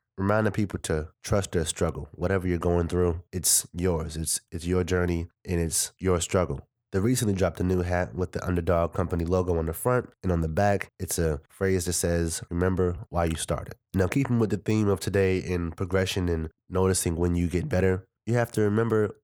reminded people to trust their struggle. Whatever you're going through, it's yours, it's, it's your journey, and it's your struggle. They recently dropped a new hat with the underdog company logo on the front and on the back. It's a phrase that says, remember why you started. Now keeping with the theme of today and progression and noticing when you get better, you have to remember